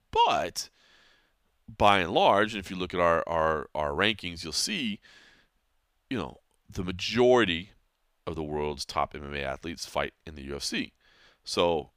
But by and large, and if you look at our, our our rankings, you'll see, you know, the majority the world's top MMA athletes fight in the UFC so